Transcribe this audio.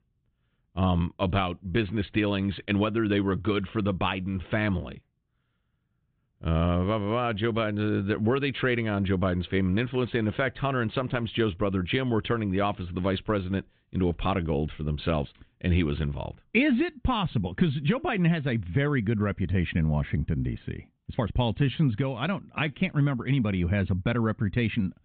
um, about business dealings and whether they were good for the Biden family. Uh, blah, blah, blah, Joe Biden uh, were they trading on Joe Biden's fame and influence? In effect, Hunter and sometimes Joe's brother Jim were turning the office of the vice president into a pot of gold for themselves, and he was involved. Is it possible? Because Joe Biden has a very good reputation in Washington D.C. as far as politicians go. I don't. I can't remember anybody who has a better reputation